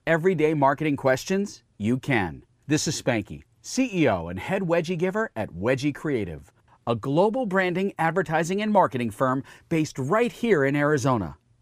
everyday marketing questions? You can. This is Spanky, CEO and head Wedgie Giver at Wedgie Creative, a global branding, advertising, and marketing firm based right here in Arizona.